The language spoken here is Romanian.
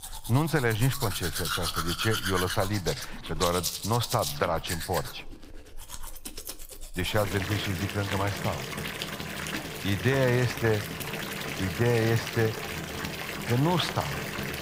Nu înțelegi nici concesia aceasta, de ce i-o lăsa liber, că doar nu stă stat draci în porci. Deși adventiștii zic că încă mai stau. Ideea este, ideea este că nu stau.